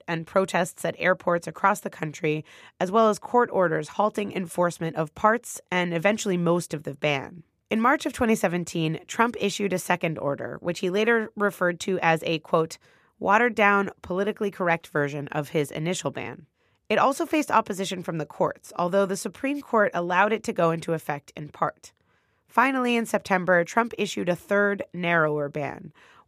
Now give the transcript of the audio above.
and protests at airports across the country, as well as court orders halting enforcement of parts and eventually most of the ban. In March of 2017, Trump issued a second order, which he later referred to as a, quote, watered down, politically correct version of his initial ban. It also faced opposition from the courts, although the Supreme Court allowed it to go into effect in part. Finally, in September, Trump issued a third, narrower ban,